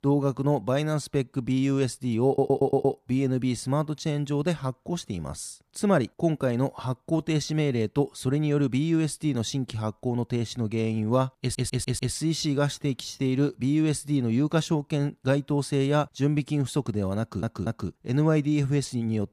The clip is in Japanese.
同額のバイナンスペック BUSD を BNB スマートチェーン上で発行しています。つまり、今回の発行停止命令と、それによる BUSD の新規発行発行の停止の原因は SEC が指摘している BUSD の有価証券該当性や準備金不足ではなく NYDFS によ